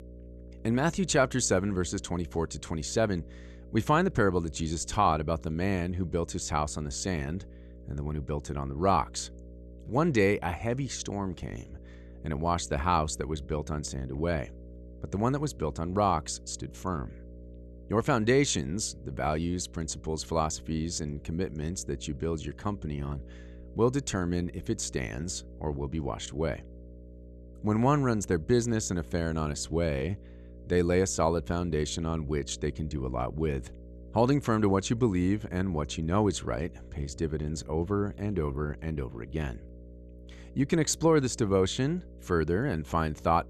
In Matthew chapter 7 verses 24 to 27, we find the parable that Jesus taught about the man who built his house on the sand and the one who built it on the rocks. One day, a heavy storm came and it washed the house that was built on sand away, but the one that was built on rocks stood firm. Your foundations, the values, principles, philosophies and commitments that you build your company on, Will determine if it stands or will be washed away. When one runs their business in a fair and honest way, they lay a solid foundation on which they can do a lot with. Holding firm to what you believe and what you know is right pays dividends over and over and over again. You can explore this devotion further and find thought